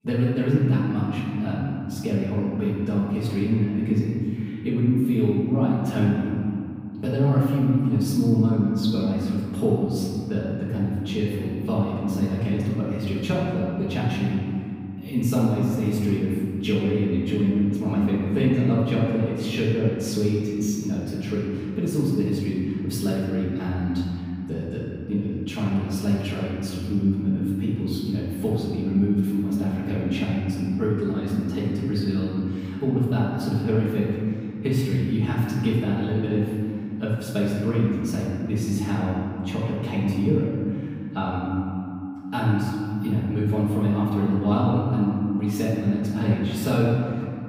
there, there isn't that much um, scary horrible big dark history in there because it it wouldn't feel right tonally but there are a few you know small moments where i sort of pause the the kind of cheerful vibe and say okay let's talk about the history of chocolate which actually in some ways is the history of joy and enjoyment it's one of my favorite things i love chocolate it's sugar it's sweet it's you know it's a treat but it's also the history of, of slavery and the, the you know the triangular slave trade sort of movement of people's you know forcibly removed from West Africa in chains and brutalized and taken to Brazil and all of that sort of horrific history you have to give that a little bit of of space to breathe and say this is how chocolate came to Europe um, and you know move on from it after a little while and, and reset on the next page so